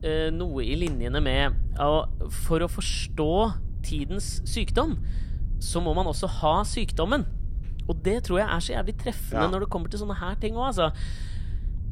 uh, noe i linjene med at uh, for å forstå tidens sykdom, så må man også ha sykdommen. Og det tror jeg er så jævlig treffende ja. når det kommer til sånne her ting òg, altså.